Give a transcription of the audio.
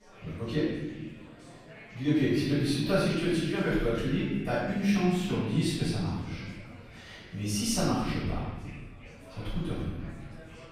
OK il dis, OK, si, le, si, si, je te, si je viens vers toi et que je te dis, tu as une chance sur 10 que ça marche. Mais si ça ne marche pas, ça ne te coûte rien.